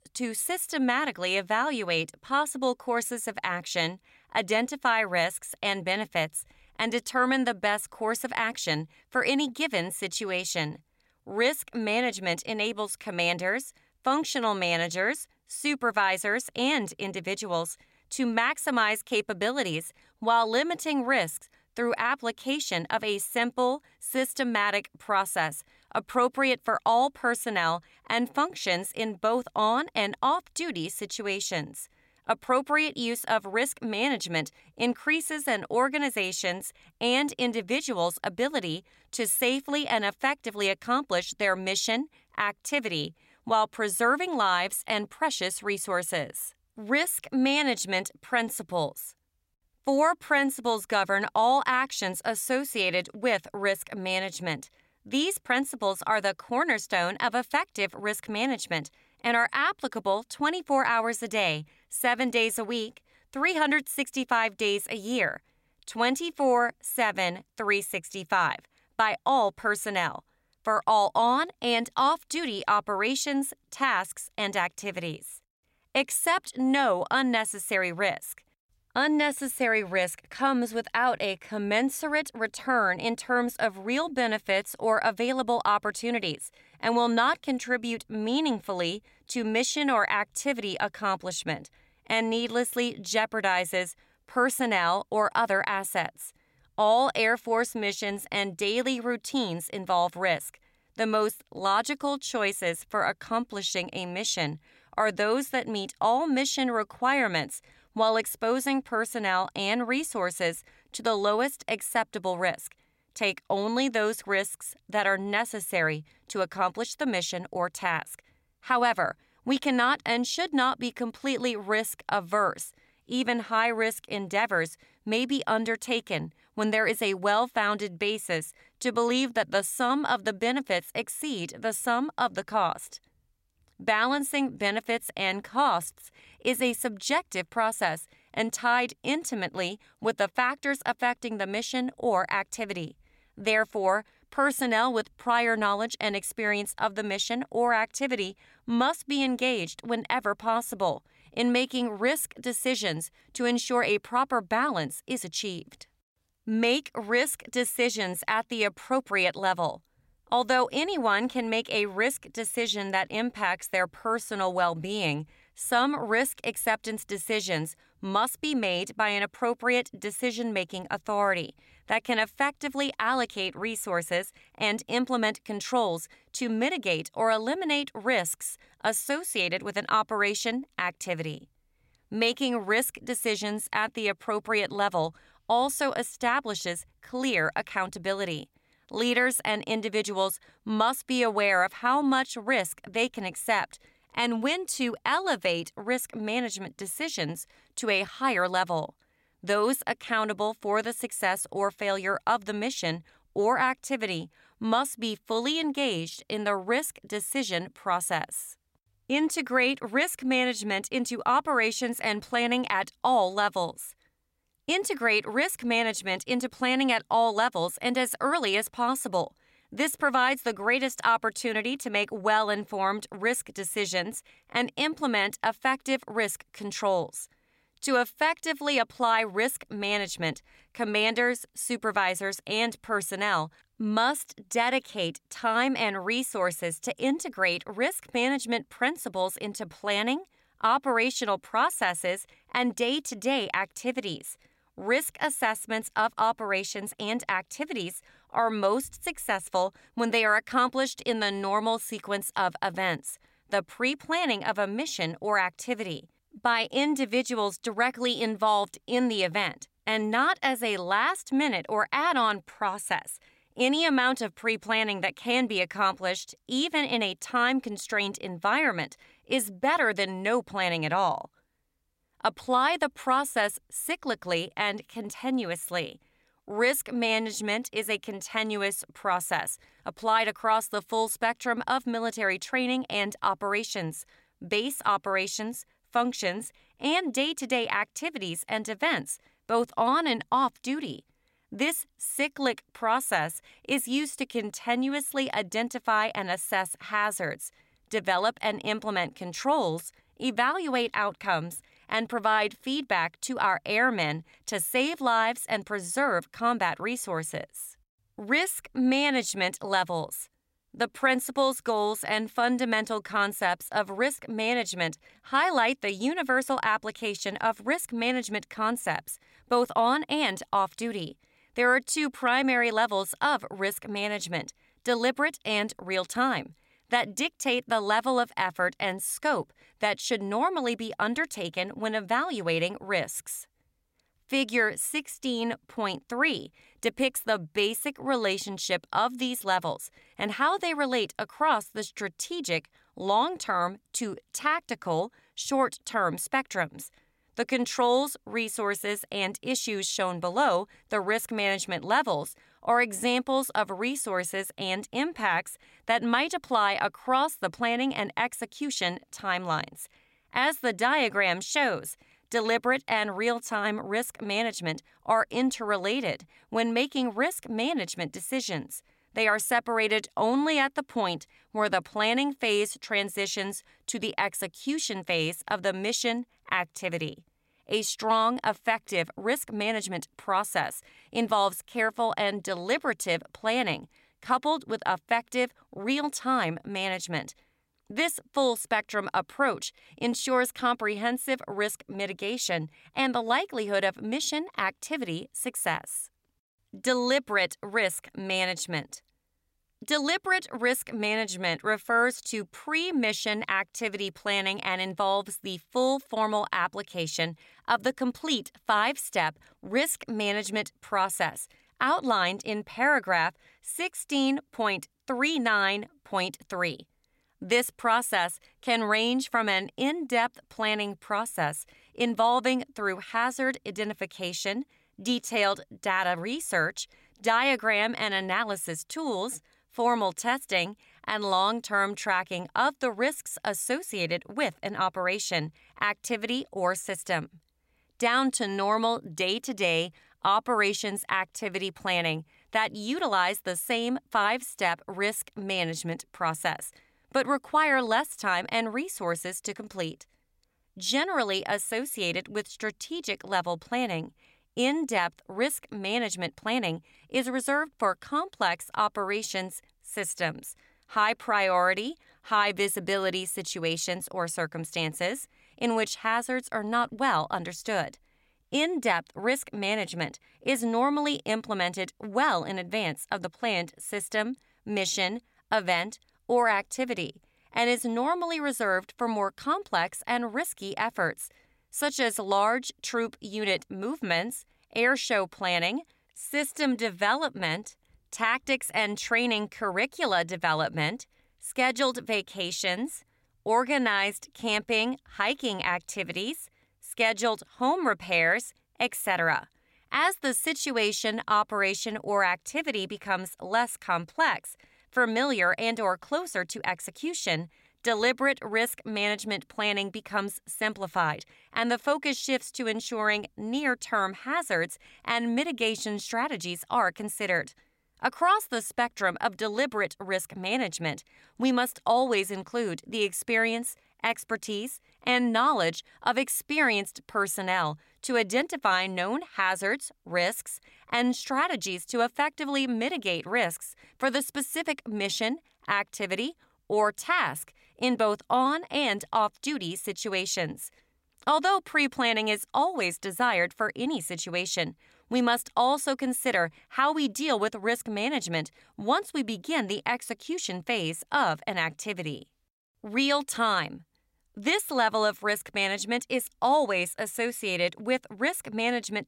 to systematically evaluate possible courses of action, identify risks and benefits, and determine the best course of action for any given situation. Risk management enables commanders, functional managers, supervisors, and individuals. To maximize capabilities while limiting risks through application of a simple, systematic process appropriate for all personnel and functions in both on and off duty situations. Appropriate use of risk management increases an organization's and individuals' ability to safely and effectively accomplish their mission, activity, while preserving lives and precious resources. Risk Management Principles. Four principles govern all actions associated with risk management. These principles are the cornerstone of effective risk management and are applicable 24 hours a day, 7 days a week, 365 days a year, 24 7, 365, by all personnel, for all on and off duty operations, tasks, and activities. Accept no unnecessary risk. Unnecessary risk comes without a commensurate return in terms of real benefits or available opportunities and will not contribute meaningfully to mission or activity accomplishment and needlessly jeopardizes personnel or other assets. All Air Force missions and daily routines involve risk. The most logical choices for accomplishing a mission are those that meet all mission requirements while exposing personnel and resources to the lowest acceptable risk take only those risks that are necessary to accomplish the mission or task however we cannot and should not be completely risk averse even high risk endeavors may be undertaken when there is a well founded basis to believe that the sum of the benefits exceed the sum of the cost Balancing benefits and costs is a subjective process and tied intimately with the factors affecting the mission or activity. Therefore, personnel with prior knowledge and experience of the mission or activity must be engaged whenever possible in making risk decisions to ensure a proper balance is achieved. Make risk decisions at the appropriate level. Although anyone can make a risk decision that impacts their personal well being, some risk acceptance decisions must be made by an appropriate decision making authority that can effectively allocate resources and implement controls to mitigate or eliminate risks associated with an operation activity. Making risk decisions at the appropriate level also establishes clear accountability. Leaders and individuals must be aware of how much risk they can accept and when to elevate risk management decisions to a higher level. Those accountable for the success or failure of the mission or activity must be fully engaged in the risk decision process. Integrate risk management into operations and planning at all levels. Integrate risk management into planning at all levels and as early as possible. This provides the greatest opportunity to make well informed risk decisions and implement effective risk controls. To effectively apply risk management, commanders, supervisors, and personnel must dedicate time and resources to integrate risk management principles into planning, operational processes, and day to day activities. Risk assessments of operations and activities are most successful when they are accomplished in the normal sequence of events, the pre planning of a mission or activity, by individuals directly involved in the event, and not as a last minute or add on process. Any amount of pre planning that can be accomplished, even in a time constrained environment, is better than no planning at all. Apply the process cyclically and continuously. Risk management is a continuous process applied across the full spectrum of military training and operations, base operations, functions, and day to day activities and events, both on and off duty. This cyclic process is used to continuously identify and assess hazards, develop and implement controls, evaluate outcomes, and provide feedback to our airmen to save lives and preserve combat resources. Risk Management Levels The principles, goals, and fundamental concepts of risk management highlight the universal application of risk management concepts, both on and off duty. There are two primary levels of risk management deliberate and real time that dictate the level of effort and scope that should normally be undertaken when evaluating risks Figure 16.3 depicts the basic relationship of these levels and how they relate across the strategic long-term to tactical short-term spectrums the controls resources and issues shown below the risk management levels are examples of resources and impacts that might apply across the planning and execution timelines. As the diagram shows, deliberate and real time risk management are interrelated when making risk management decisions. They are separated only at the point where the planning phase transitions to the execution phase of the mission activity. A strong, effective risk management process involves careful and deliberative planning coupled with effective real time management. This full spectrum approach ensures comprehensive risk mitigation and the likelihood of mission activity success. Deliberate Risk Management Deliberate risk management refers to pre-mission activity planning and involves the full formal application of the complete five-step risk management process outlined in paragraph 16.39.3. This process can range from an in-depth planning process involving through hazard identification, detailed data research, diagram and analysis tools Formal testing, and long term tracking of the risks associated with an operation, activity, or system. Down to normal day to day operations activity planning that utilize the same five step risk management process but require less time and resources to complete. Generally associated with strategic level planning. In depth risk management planning is reserved for complex operations, systems, high priority, high visibility situations or circumstances in which hazards are not well understood. In depth risk management is normally implemented well in advance of the planned system, mission, event, or activity and is normally reserved for more complex and risky efforts such as large troop unit movements, air show planning, system development, tactics and training curricula development, scheduled vacations, organized camping, hiking activities, scheduled home repairs, etc. As the situation, operation or activity becomes less complex, familiar and or closer to execution, Deliberate risk management planning becomes simplified and the focus shifts to ensuring near term hazards and mitigation strategies are considered. Across the spectrum of deliberate risk management, we must always include the experience, expertise, and knowledge of experienced personnel to identify known hazards, risks, and strategies to effectively mitigate risks for the specific mission, activity, or task in both on and off duty situations. Although pre planning is always desired for any situation, we must also consider how we deal with risk management once we begin the execution phase of an activity. Real time. This level of risk management is always associated with risk management